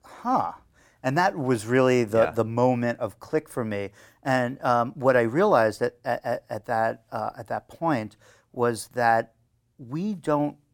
Huh. And that was really the, yeah. the moment of click for me. And um, what I realized at, at, at, that, uh, at that point was that we don't